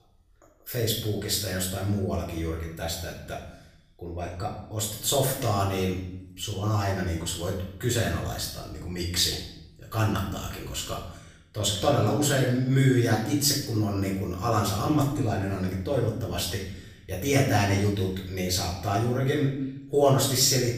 Facebookista ja jostain muuallakin juurikin tästä, että kun vaikka ostat softaa, niin Sulla on aina niin kuin sä voit kyseenalaistaa niin miksi ja kannattaakin, koska tosiaan todella usein myyjä itse kun on niin kun alansa ammattilainen ainakin toivottavasti ja tietää ne jutut, niin saattaa juurikin huonosti